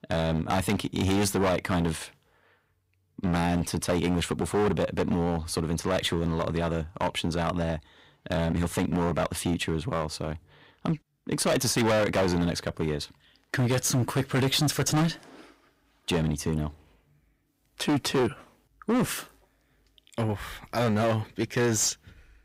I think he is the right kind of man to take English football forward a bit, a bit more sort of intellectual than a lot of the other options out there. Um, he'll think more about the future as well. So I'm excited to see where it goes in the next couple of years. Can we get some quick predictions for tonight? Germany 2-0. 2-2. Oof. Oh, I don't know, because